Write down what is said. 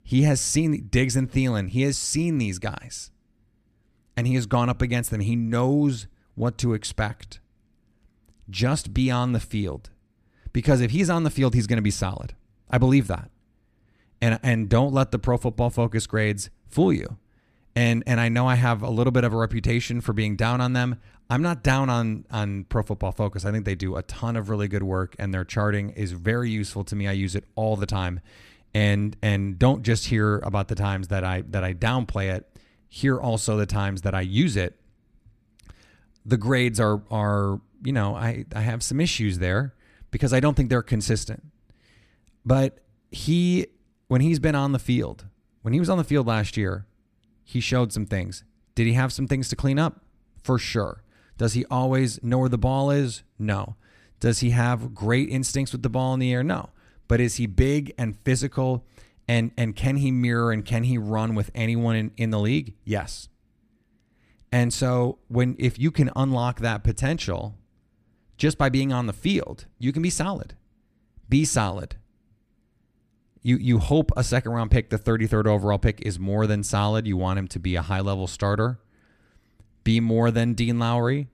He has seen Diggs and Thielen. He has seen these guys. And he has gone up against them. He knows what to expect. Just be on the field. Because if he's on the field, he's going to be solid. I believe that. And and don't let the pro football focus grades fool you. And, and I know I have a little bit of a reputation for being down on them. I'm not down on on Pro Football Focus. I think they do a ton of really good work and their charting is very useful to me. I use it all the time. And and don't just hear about the times that I that I downplay it, hear also the times that I use it. The grades are are, you know, I, I have some issues there because I don't think they're consistent. But he when he's been on the field, when he was on the field last year he showed some things did he have some things to clean up for sure does he always know where the ball is no does he have great instincts with the ball in the air no but is he big and physical and and can he mirror and can he run with anyone in, in the league yes and so when if you can unlock that potential just by being on the field you can be solid be solid you, you hope a second-round pick the 33rd overall pick is more than solid you want him to be a high-level starter be more than dean lowry